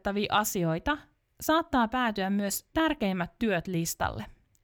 asioita saattaa päätyä myös tärkeimmät työt listalle,